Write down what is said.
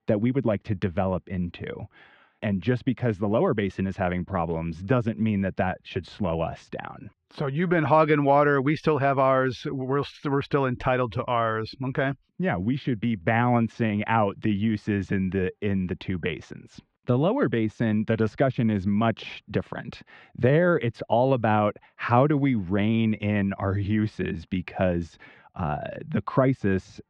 that we would like to develop into and just because the lower basin is having problems doesn't mean that that should slow us down. So you've been hogging water, we still have ours we're, we're still entitled to ours, okay? Yeah, we should be balancing out the uses in the in the two basins. The lower basin, the discussion is much different. There it's all about how do we rein in our uses because uh, the crisis